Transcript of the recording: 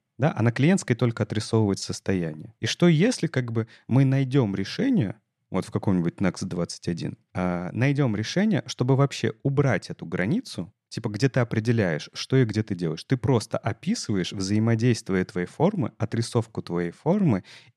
да, а на клиентской только отрисовывать состояние. И что если как бы мы найдем решение? Вот в каком-нибудь накс 21 Найдем решение, чтобы вообще убрать эту границу, типа, где ты определяешь, что и где ты делаешь. Ты просто описываешь взаимодействие твоей формы, отрисовку твоей формы